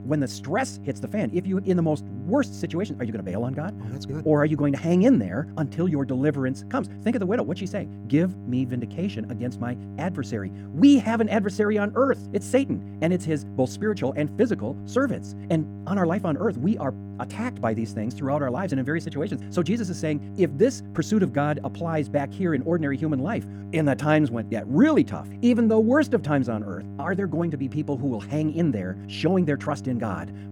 when the stress hits the fan, if you, in the most worst situations, are you? Going to bail on God? Oh, that's good. Or are you going to hang in there until your deliverance comes? Think of the widow. What's she saying? Give me vindication against my adversary. We have an adversary on earth. It's Satan and it's his both spiritual and physical servants. And on our life on earth, we are attacked by these things throughout our lives and in various situations. So Jesus is saying if this pursuit of God applies back here in ordinary human life in the times when it get really tough, even the worst of times on earth, are there going to be people who will hang in there showing their trust in God?